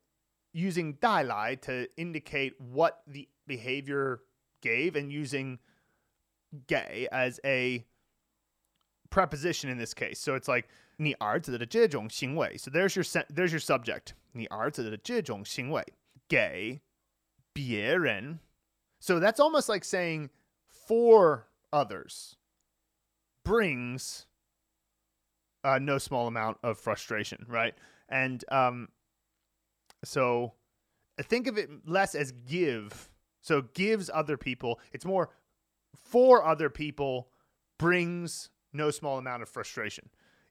using dai li to indicate what the behavior gave and using gay as a preposition in this case so it's like ni arts de the so there's your, there's your subject ni arts de the gay so that's almost like saying for others brings uh, no small amount of frustration right and um so I think of it less as give so gives other people it's more for other people brings no small amount of frustration.